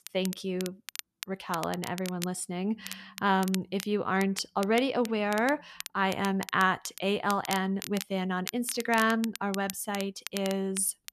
thank you, Raquel, and everyone listening. Um, if you aren't already aware, I am at a l n within on Instagram. Our website is.